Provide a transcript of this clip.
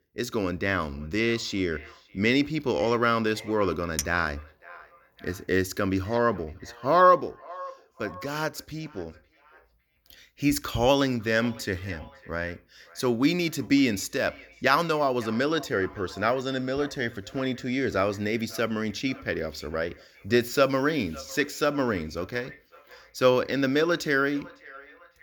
it's going down this year many people all around this world are gonna die it's, it's gonna be horrible it's horrible but god's people he's calling them to him right so we need to be in step y'all know I was a military person. I was in the military for 22 years. I was Navy submarine chief petty officer, right did submarines, six submarines, okay so in the military,